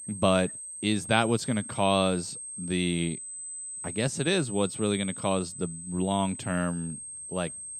But is that what's going to cause the. I guess it is what's really going to cause the long term, like